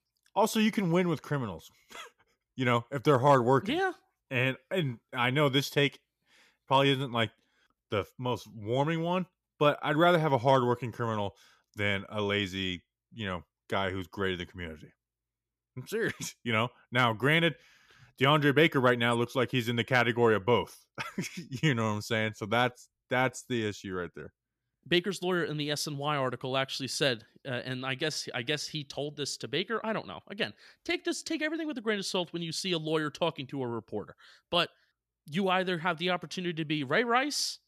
Also, you can win with criminals. You know, if they're hardworking, yeah, and and I know this take probably isn't like the most warming one, but I'd rather have a hardworking criminal than a lazy, you know, guy who's great in the community. I'm serious, you know. Now, granted, DeAndre Baker right now looks like he's in the category of both. you know what I'm saying? So that's that's the issue right there. Baker's lawyer in the SNY article actually said uh, and I guess I guess he told this to Baker I don't know again take this take everything with a grain of salt when you see a lawyer talking to a reporter but you either have the opportunity to be Ray rice